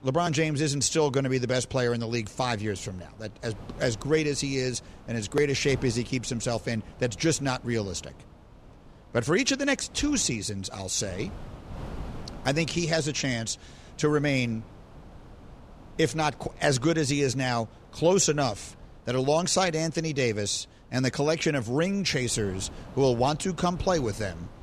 LeBron James isn't still going to be the best player in the league five years from now. That, as as great as he is, and as great a shape as he keeps himself in, that's just not realistic. But for each of the next two seasons, I'll say, I think he has a chance to remain, if not qu- as good as he is now, close enough that alongside Anthony Davis and the collection of ring chasers who will want to come play with them.